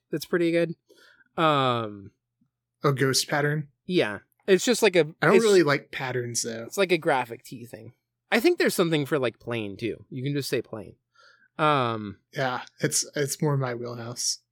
that's pretty good. Um A ghost pattern? Yeah. It's just like a I don't really like patterns though. It's like a graphic tea thing. I think there's something for like plain too. You can just say plain. Um Yeah, it's it's more my wheelhouse.